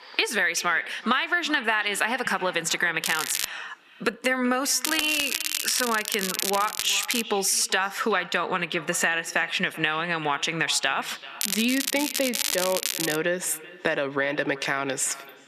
is very smart. My version of that is I have a couple of Instagram accounts, but they're mostly so I can watch people's stuff who I don't want to give the satisfaction of knowing I'm watching their stuff. Do you think they don't notice? That a random account is